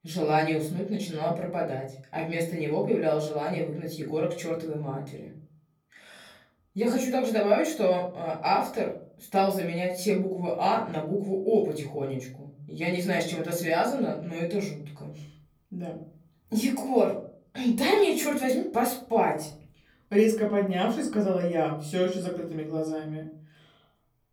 Желание уснуть начинало пропадать, а вместо него появлялось желание выгнать Егора к чертовой матери. Я хочу также добавить, что э, автор стал заменять все буквы А на букву О потихонечку. Я не знаю, с чем это связано, но это жутко. Да. Егор, дай мне, черт возьми, поспать. Резко поднявшись, сказала я, все еще закрытыми глазами.